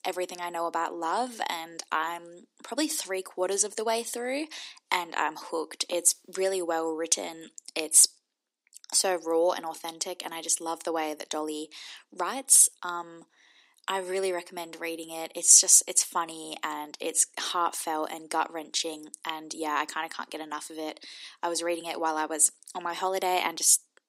Everything I Know About Love, and I'm probably three quarters of the way through and I'm hooked. It's really well written. It's so raw and authentic and i just love the way that dolly writes um i really recommend reading it it's just it's funny and it's heartfelt and gut-wrenching and yeah i kind of can't get enough of it i was reading it while i was on my holiday and just